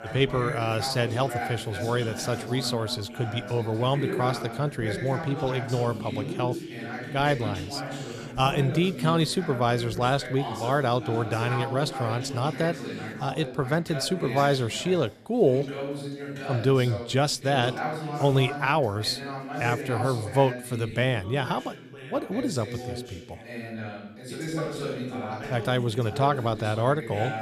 the paper uh, said health officials worry that such resources could be overwhelmed across the country as more people ignore public health guidelines uh, indeed county supervisors last week barred outdoor dining at restaurants not that uh, it prevented supervisor Sheila cool from doing just that only hours after her vote for the ban yeah how about what what is up with these people in fact I was going to talk about that article